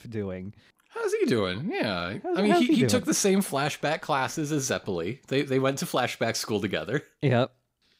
doing How's he doing? Yeah. How's, I mean, he, he, he took the same flashback classes as Zeppelin. They they went to flashback school together. Yep.